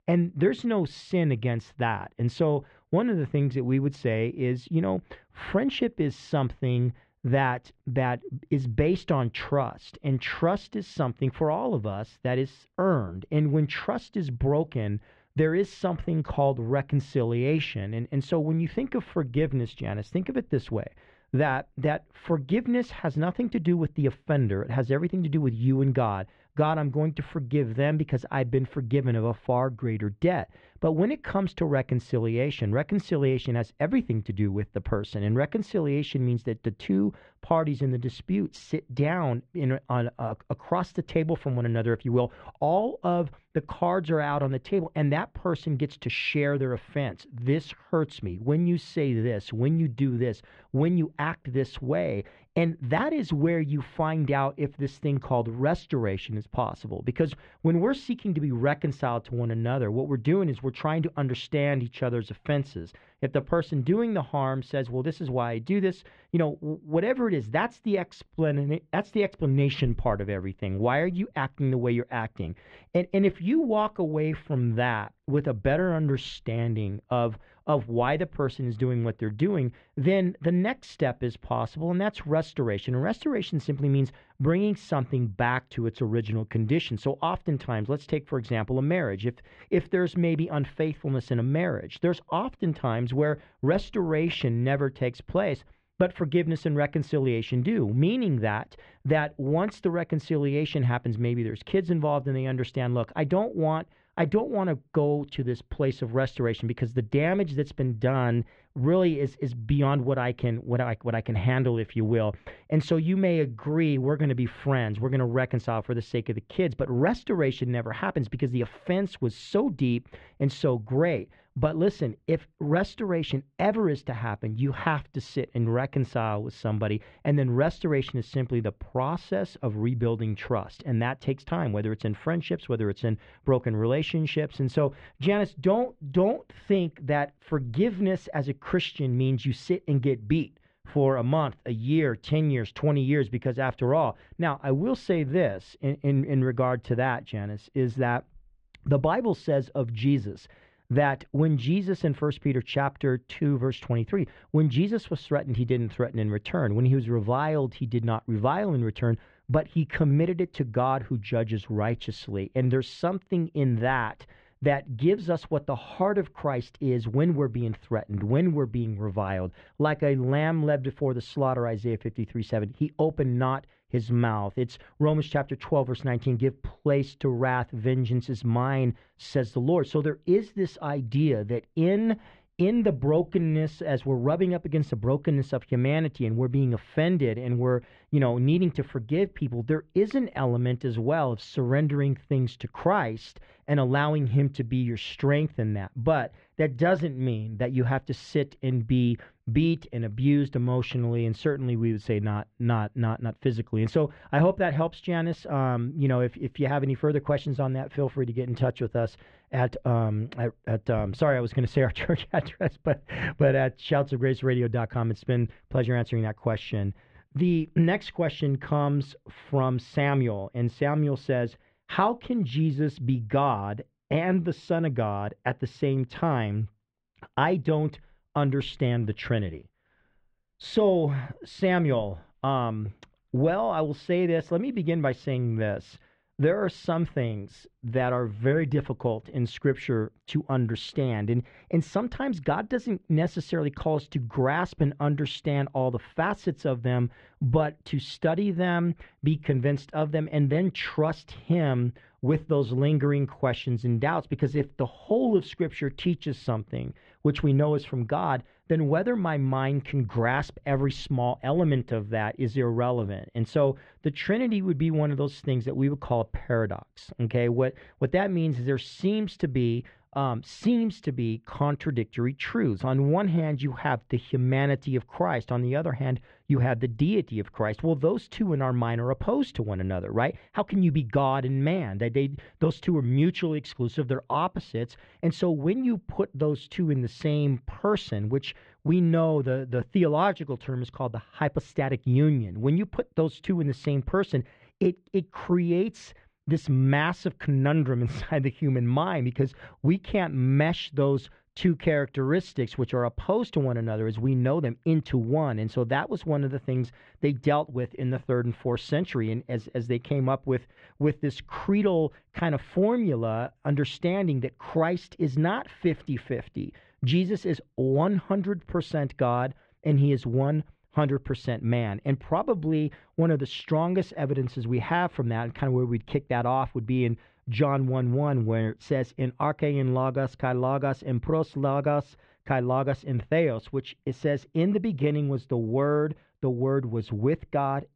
and there's no sin against that and so one of the things that we would say is you know friendship is something that that is based on trust and trust is something for all of us that is earned and when trust is broken there is something called reconciliation and, and so when you think of forgiveness janice think of it this way that that forgiveness has nothing to do with the offender it has everything to do with you and god God I'm going to forgive them because I've been forgiven of a far greater debt. But when it comes to reconciliation, reconciliation has everything to do with the person and reconciliation means that the two parties in the dispute sit down in on uh, across the table from one another if you will. All of the cards are out on the table and that person gets to share their offense. This hurts me. When you say this, when you do this, when you act this way, and that is where you find out if this thing called restoration possible because when we're seeking to be reconciled to one another what we're doing is we're trying to understand each other's offenses if the person doing the harm says well this is why I do this you know whatever it is that's the explaining that's the explanation part of everything why are you acting the way you're acting and and if you walk away from that with a better understanding of of why the person is doing what they're doing then the next step is possible and that's restoration and restoration simply means bringing something back to its original condition so oftentimes let's take for example a marriage if if there's maybe unfaithfulness in a marriage there's oftentimes where restoration never takes place but forgiveness and reconciliation do meaning that that once the reconciliation happens maybe there's kids involved and they understand look i don't want I don't want to go to this place of restoration because the damage that's been done really is is beyond what I can what I what I can handle if you will. And so you may agree we're going to be friends, we're going to reconcile for the sake of the kids, but restoration never happens because the offense was so deep and so great. But listen, if restoration ever is to happen, you have to sit and reconcile with somebody and then restoration is simply the process of rebuilding trust and that takes time whether it's in friendships, whether it's in broken relationships relationships. and so janice don't don't think that forgiveness as a christian means you sit and get beat for a month a year 10 years 20 years because after all now i will say this in, in in regard to that janice is that the bible says of jesus that when jesus in 1 peter chapter 2 verse 23 when jesus was threatened he didn't threaten in return when he was reviled he did not revile in return but he committed it to god who judges righteously and there's something in that that gives us what the heart of christ is when we're being threatened when we're being reviled like a lamb led before the slaughter isaiah 53 7 he opened not his mouth it's romans chapter 12 verse 19 give place to wrath vengeance is mine says the lord so there is this idea that in in the brokenness as we're rubbing up against the brokenness of humanity and we're being offended and we're you know needing to forgive people there is an element as well of surrendering things to Christ and allowing him to be your strength in that but that doesn't mean that you have to sit and be beat and abused emotionally and certainly we would say not not not not physically and so i hope that helps janice um, you know if, if you have any further questions on that feel free to get in touch with us at, um, at, at um, sorry i was going to say our church address but, but at shoutsofgraceradio.com it's been a pleasure answering that question the next question comes from samuel and samuel says how can jesus be god and the son of god at the same time i don't understand the trinity so samuel um well i will say this let me begin by saying this there are some things that are very difficult in scripture to understand and and sometimes god doesn't necessarily call us to grasp and understand all the facets of them but to study them be convinced of them and then trust him with those lingering questions and doubts because if the whole of scripture teaches something which we know is from God then whether my mind can grasp every small element of that is irrelevant and so the trinity would be one of those things that we would call a paradox okay what what that means is there seems to be um, seems to be contradictory truths on one hand you have the humanity of christ on the other hand you have the deity of christ well those two in our mind are opposed to one another right how can you be god and man that they, they those two are mutually exclusive they're opposites and so when you put those two in the same person which we know the, the theological term is called the hypostatic union when you put those two in the same person it, it creates this massive conundrum inside the human mind because we can't mesh those two characteristics which are opposed to one another as we know them into one and so that was one of the things they dealt with in the 3rd and 4th century and as as they came up with, with this creedal kind of formula understanding that Christ is not 50-50 Jesus is 100% God and he is one Hundred percent man, and probably one of the strongest evidences we have from that, and kind of where we'd kick that off, would be in John one one, where it says, "In Archaean logos, kai logos, pros logos, kai logos, theos," which it says, "In the beginning was the word, the word was with God,